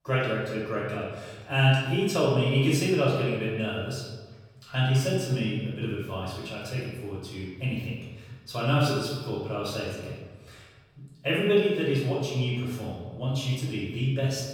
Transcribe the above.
Great director, great guy. And he told me, he could see that I was getting a bit nervous. And he said to me a bit of advice, which I've taken forward to anything. So I know I've said this before, but I'll say it again. Everybody that is watching you perform wants you to be the best